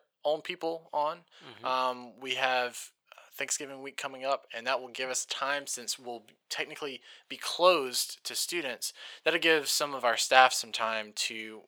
own people on. Mm-hmm. Um, we have. Thanksgiving week coming up, and that will give us time since we'll technically be closed to students. That'll give some of our staff some time